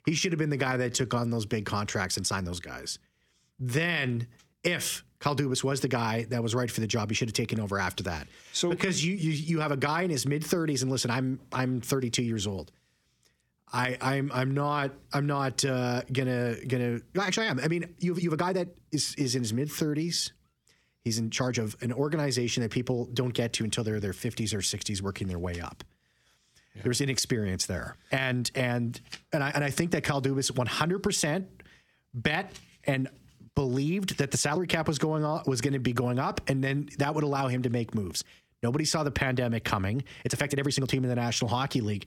he should have been the guy that took on those big contracts and signed those guys. then if Kyle Dubas was the guy that was right for the job he should have taken over after that so, because you, you, you have a guy in his mid30s and listen I'm I'm 32 years old I I'm, I'm not I'm not uh, gonna gonna actually I am I mean you have, you have a guy that is, is in his mid30s. He's in charge of an organization that people don't get to until they're their fifties or sixties working their way up. Yeah. There's inexperience there. And, and, and I, and I think that Caldubis 100% bet and believed that the salary cap was going on, was going to be going up. And then that would allow him to make moves. Nobody saw the pandemic coming. It's affected every single team in the National Hockey